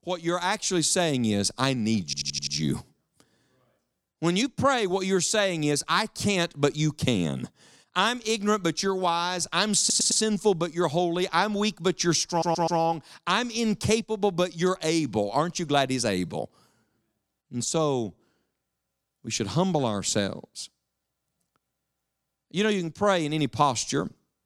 what you're actually saying is, I need you. When you pray, what you're saying is, I can't, but you can. I'm ignorant, but you're wise. I'm sinful, but you're holy. I'm weak, but you're strong. I'm incapable, but you're able. Aren't you glad he's able? And so, we should humble ourselves. You know, you can pray in any posture.